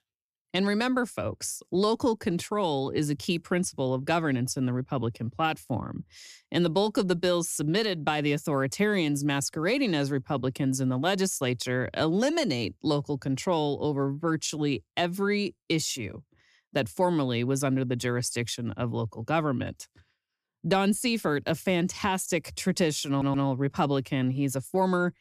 and remember folks local control is a key principle of governance in the republican platform and the bulk of the bills submitted by the authoritarians masquerading as republicans in the legislature eliminate local control over virtually every issue that formerly was under the jurisdiction of local government don seifert a fantastic traditional republican he's a former